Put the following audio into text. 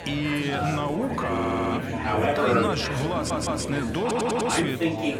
і наука, та й наш власний досвід,